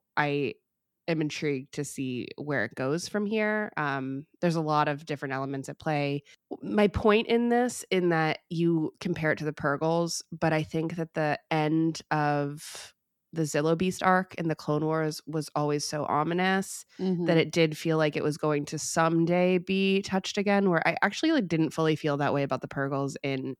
I am intrigued to see where it goes from here. Um, there's a lot of different elements at play. My point in this, in that you compare it to the Pergles, but I think that the end of the Zillow Beast arc in the Clone Wars was always so ominous mm-hmm. that it did feel like it was going to someday be touched again. Where I actually like didn't fully feel that way about the purgles in